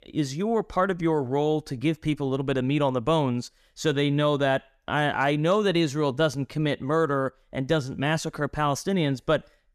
Is your part of your role to give people a little bit of meat on the bones so they know that I, I know that Israel doesn't commit murder and doesn't massacre Palestinians? But